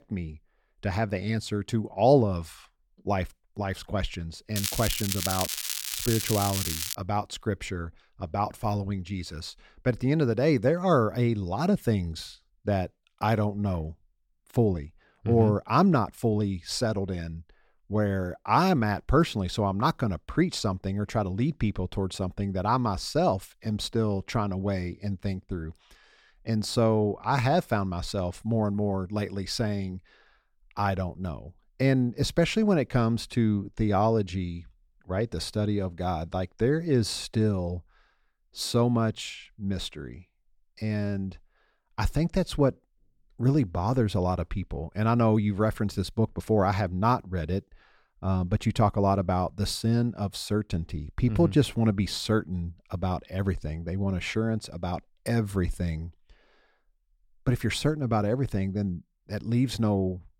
me to have the answer to all of life life's questions and questions about spirituality, about scripture. About following Jesus. But at the end of the day, there are a lot of things that I don't know fully, mm-hmm. or I'm not fully settled in where I'm at personally. So I'm not going to preach something or try to lead people towards something that I myself am still trying to weigh and think through. And so I have found myself more and more lately saying, I don't know. And especially when it comes to theology, right? The study of God, like there is still. So much mystery. And I think that's what really bothers a lot of people. And I know you've referenced this book before. I have not read it, uh, but you talk a lot about the sin of certainty. People mm-hmm. just want to be certain about everything, they want assurance about everything. But if you're certain about everything, then that leaves no